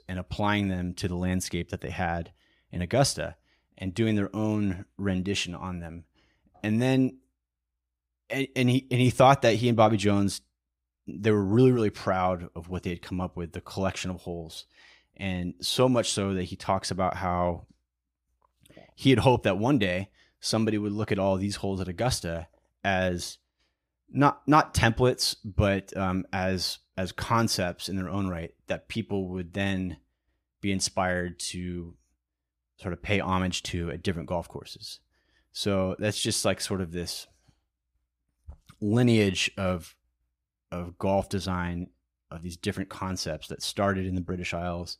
and applying them to the landscape that they had in Augusta and doing their own rendition on them and then and, and he and he thought that he and Bobby Jones they were really really proud of what they had come up with the collection of holes and so much so that he talks about how he had hoped that one day somebody would look at all these holes at Augusta as not not templates, but um, as as concepts in their own right that people would then be inspired to sort of pay homage to at different golf courses. So that's just like sort of this lineage of of golf design of these different concepts that started in the British Isles